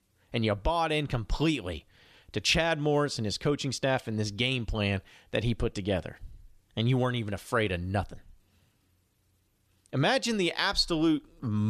and you bought in completely to chad morris and his coaching staff and this game plan that he put together and you weren't even afraid of nothing. Imagine the absolute